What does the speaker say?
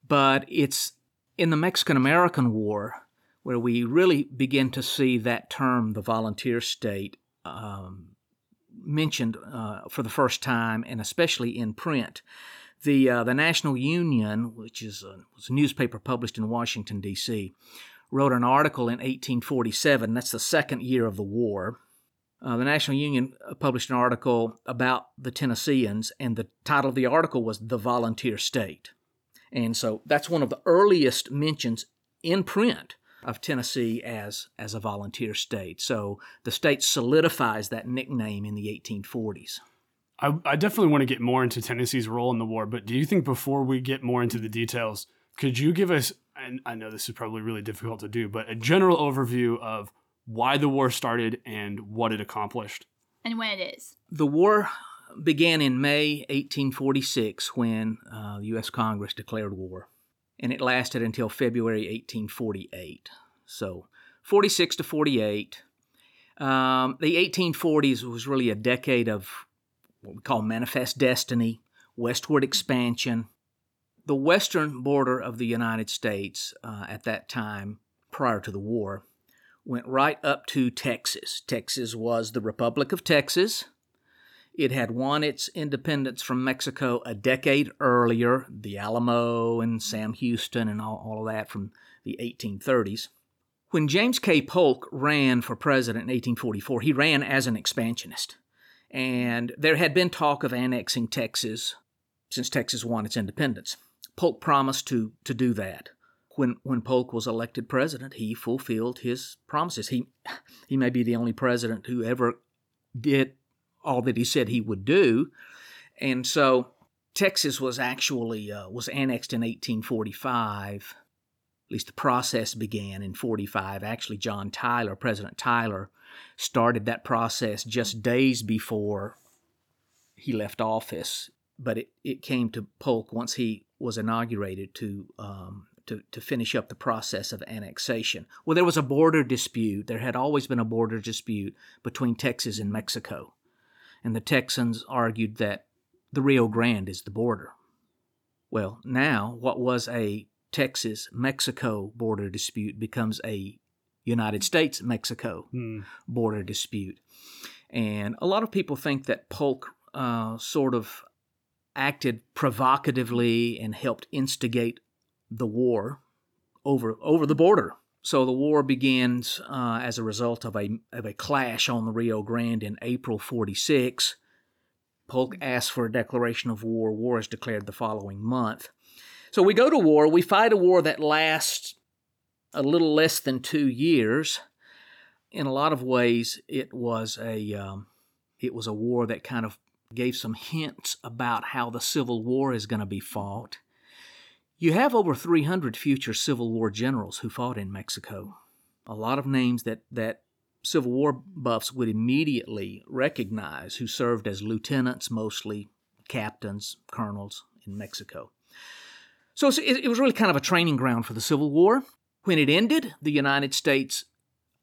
but it's in the Mexican-American War where we really begin to see that term, the Volunteer State, um, mentioned uh, for the first time, and especially in print. the uh, The National Union, which is a, a newspaper published in Washington, D.C. Wrote an article in 1847. That's the second year of the war. Uh, the National Union published an article about the Tennesseans, and the title of the article was "The Volunteer State." And so, that's one of the earliest mentions in print of Tennessee as as a volunteer state. So the state solidifies that nickname in the 1840s. I, I definitely want to get more into Tennessee's role in the war, but do you think before we get more into the details, could you give us? And I know this is probably really difficult to do, but a general overview of why the war started and what it accomplished. And when it is. The war began in May 1846 when the uh, U.S. Congress declared war, and it lasted until February 1848. So, 46 to 48. Um, the 1840s was really a decade of what we call manifest destiny, westward expansion. The western border of the United States uh, at that time, prior to the war, went right up to Texas. Texas was the Republic of Texas. It had won its independence from Mexico a decade earlier, the Alamo and Sam Houston and all, all of that from the 1830s. When James K. Polk ran for president in 1844, he ran as an expansionist. And there had been talk of annexing Texas since Texas won its independence. Polk promised to to do that. When when Polk was elected president, he fulfilled his promises. He he may be the only president who ever did all that he said he would do. And so, Texas was actually uh, was annexed in 1845. At least the process began in 45. Actually, John Tyler, President Tyler, started that process just days before he left office. But it, it came to Polk once he. Was inaugurated to, um, to to finish up the process of annexation. Well, there was a border dispute. There had always been a border dispute between Texas and Mexico. And the Texans argued that the Rio Grande is the border. Well, now what was a Texas Mexico border dispute becomes a United States Mexico hmm. border dispute. And a lot of people think that Polk uh, sort of acted provocatively and helped instigate the war over over the border so the war begins uh, as a result of a of a clash on the Rio Grande in April 46 Polk asked for a declaration of war war is declared the following month so we go to war we fight a war that lasts a little less than two years in a lot of ways it was a um, it was a war that kind of gave some hints about how the civil war is going to be fought you have over 300 future civil war generals who fought in mexico a lot of names that that civil war buffs would immediately recognize who served as lieutenants mostly captains colonels in mexico so it was really kind of a training ground for the civil war when it ended the united states